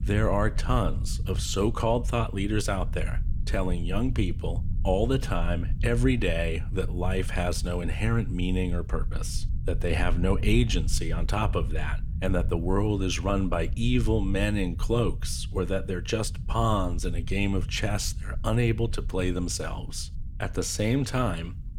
There are tons of so called thought leaders out there telling young people all the time, every day, that life has no inherent meaning or purpose, that they have no agency on top of that, and that the world is run by evil men in cloaks, or that they're just pawns in a game of chess they're unable to play themselves. At the same time,